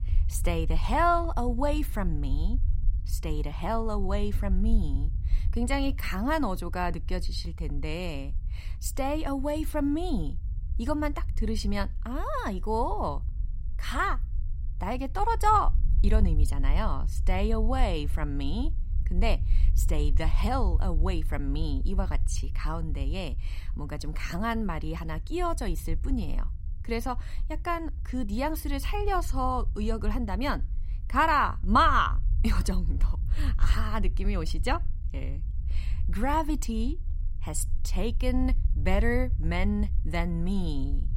Stay the hell away from me, stay the hell away from me. 굉장히 강한 어조가 느껴지실 텐데, stay away from me. 이것만 딱 들으시면 아, 이거 가 나에게 떨어져 이런 의미잖아요. Stay away from me. 근데 (stay the hell away from me) 이와 같이 가운데에 뭔가 좀 강한 말이 하나 끼어져 있을 뿐이에요 그래서 약간 그 뉘앙스를 살려서 의역을 한다면 가라마 요 정도 아 느낌이 오시죠 예 (gravity has taken better men than me)